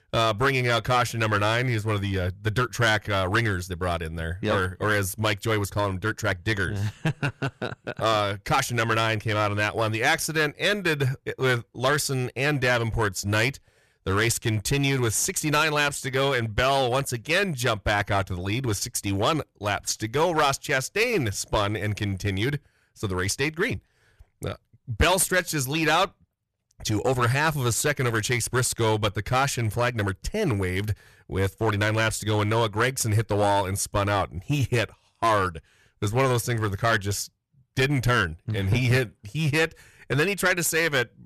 uh, bringing out caution number nine. He was one of the uh, the dirt track uh, ringers they brought in there, yep. or or as Mike Joy was calling him, dirt track diggers. uh, caution number nine came out on that one. The accident ended with Larson and Davenport's night. The race continued with 69 laps to go and Bell once again jumped back out to the lead with 61 laps to go. Ross Chastain spun and continued, so the race stayed green. Uh, Bell stretched his lead out to over half of a second over Chase Briscoe, but the caution flag number 10 waved with 49 laps to go and Noah Gregson hit the wall and spun out and he hit hard. It was one of those things where the car just didn't turn and he hit he hit and then he tried to save it.